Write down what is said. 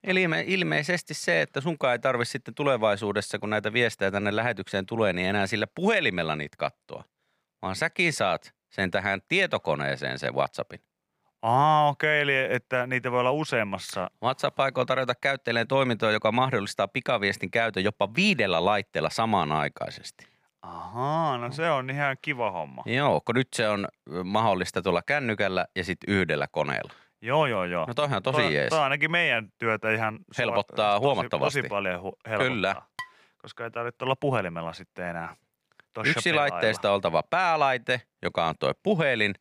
Eli ilmeisesti se, että sunkaan ei tarvitse sitten tulevaisuudessa, kun näitä viestejä tänne lähetykseen tulee, niin enää sillä puhelimella niitä katsoa. Vaan säkin saat sen tähän tietokoneeseen, sen Whatsappin. Aha, okei, eli että niitä voi olla useammassa. whatsapp aikoo tarjota käyttäjilleen toimintoa, joka mahdollistaa pikaviestin käytön jopa viidellä laitteella samanaikaisesti. Ahaa, no se on ihan kiva homma. Joo, kun nyt se on mahdollista tulla kännykällä ja sitten yhdellä koneella. Joo, joo, joo. No toihan on tosi to- jees. Toi ainakin meidän työtä ihan helpottaa huomattavasti. Tosi, tosi paljon helpottaa. Kyllä. Koska ei tarvitse olla puhelimella sitten enää. Yksi laitteista oltava päälaite, joka on toi puhelin.